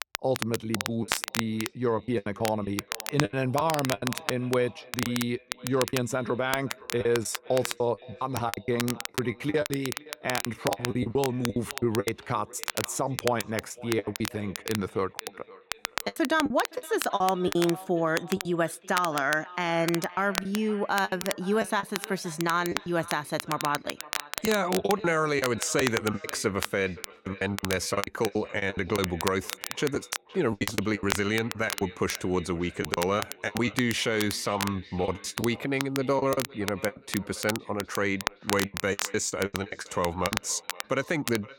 ultimately boost the European economy in an environment in which the European Central Bank is also done hiking pretty clearly and probably will move to rate cuts at some point next year, we think, in the third quarter. And so, Dom, what does this all mean for the U.S. dollar and our view of U.S. assets versus non-U.S. assets more broadly? Yeah, ordinarily, I would say that the mix of a Fed sort of ending their cycle and a global growth picture that's you know reasonably resilient that would push towards a weaker dollar. And we do show some modest weakening in the dollar, of, you know, about two percent on a trade weighted basis over the next twelve months. But I think the